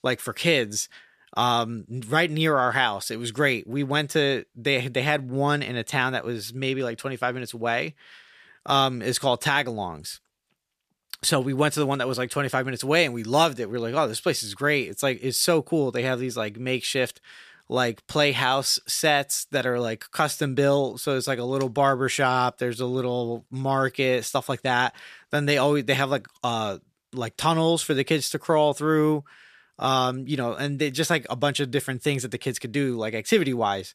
like for kids um, right near our house it was great we went to they, they had one in a town that was maybe like 25 minutes away um, it's called tagalong's so we went to the one that was like 25 minutes away and we loved it. We were like, "Oh, this place is great. It's like it's so cool. They have these like makeshift like playhouse sets that are like custom built. So it's like a little barber shop, there's a little market, stuff like that. Then they always they have like uh like tunnels for the kids to crawl through um you know and they just like a bunch of different things that the kids could do like activity wise